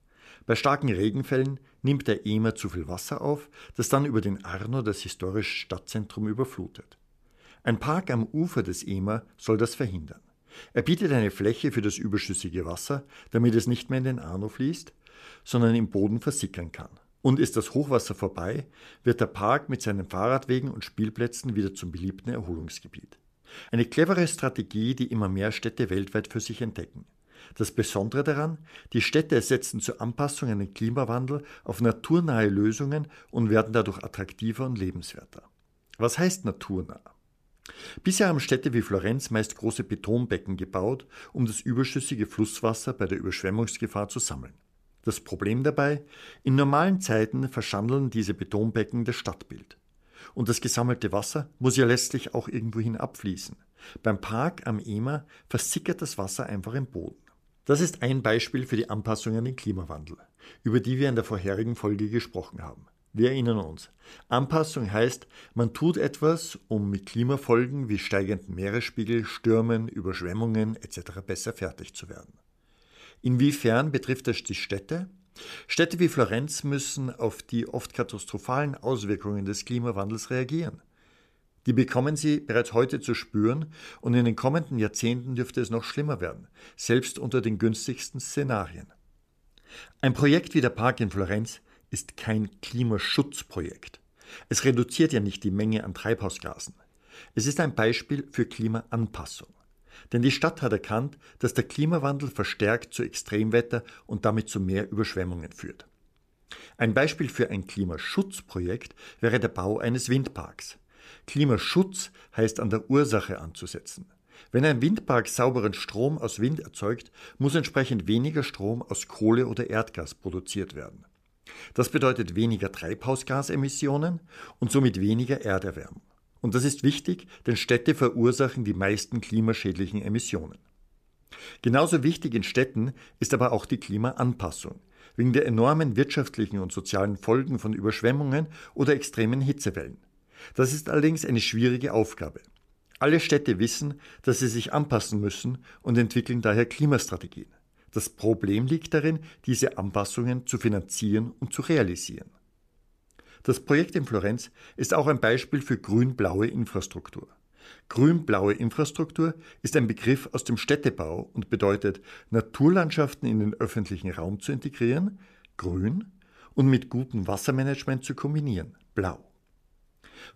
Bei starken Regenfällen nimmt der Emer zu viel Wasser auf, das dann über den Arno das historische Stadtzentrum überflutet. Ein Park am Ufer des Emer soll das verhindern. Er bietet eine Fläche für das überschüssige Wasser, damit es nicht mehr in den Arno fließt, sondern im Boden versickern kann. Und ist das Hochwasser vorbei, wird der Park mit seinen Fahrradwegen und Spielplätzen wieder zum beliebten Erholungsgebiet. Eine clevere Strategie, die immer mehr Städte weltweit für sich entdecken. Das Besondere daran, die Städte ersetzen zur Anpassung an den Klimawandel auf naturnahe Lösungen und werden dadurch attraktiver und lebenswerter. Was heißt naturnah? Bisher haben Städte wie Florenz meist große Betonbecken gebaut, um das überschüssige Flusswasser bei der Überschwemmungsgefahr zu sammeln. Das Problem dabei? In normalen Zeiten verschandeln diese Betonbecken das Stadtbild. Und das gesammelte Wasser muss ja letztlich auch irgendwohin abfließen. Beim Park am Ema versickert das Wasser einfach im Boden. Das ist ein Beispiel für die Anpassung an den Klimawandel, über die wir in der vorherigen Folge gesprochen haben. Wir erinnern uns, Anpassung heißt, man tut etwas, um mit Klimafolgen wie steigenden Meeresspiegel, Stürmen, Überschwemmungen etc. besser fertig zu werden. Inwiefern betrifft das die Städte? Städte wie Florenz müssen auf die oft katastrophalen Auswirkungen des Klimawandels reagieren. Die bekommen sie bereits heute zu spüren und in den kommenden Jahrzehnten dürfte es noch schlimmer werden, selbst unter den günstigsten Szenarien. Ein Projekt wie der Park in Florenz ist kein Klimaschutzprojekt. Es reduziert ja nicht die Menge an Treibhausgasen. Es ist ein Beispiel für Klimaanpassung. Denn die Stadt hat erkannt, dass der Klimawandel verstärkt zu Extremwetter und damit zu mehr Überschwemmungen führt. Ein Beispiel für ein Klimaschutzprojekt wäre der Bau eines Windparks. Klimaschutz heißt an der Ursache anzusetzen. Wenn ein Windpark sauberen Strom aus Wind erzeugt, muss entsprechend weniger Strom aus Kohle oder Erdgas produziert werden. Das bedeutet weniger Treibhausgasemissionen und somit weniger Erderwärmung. Und das ist wichtig, denn Städte verursachen die meisten klimaschädlichen Emissionen. Genauso wichtig in Städten ist aber auch die Klimaanpassung, wegen der enormen wirtschaftlichen und sozialen Folgen von Überschwemmungen oder extremen Hitzewellen. Das ist allerdings eine schwierige Aufgabe. Alle Städte wissen, dass sie sich anpassen müssen und entwickeln daher Klimastrategien. Das Problem liegt darin, diese Anpassungen zu finanzieren und zu realisieren. Das Projekt in Florenz ist auch ein Beispiel für grün-blaue Infrastruktur. Grün-blaue Infrastruktur ist ein Begriff aus dem Städtebau und bedeutet Naturlandschaften in den öffentlichen Raum zu integrieren, grün, und mit gutem Wassermanagement zu kombinieren, blau.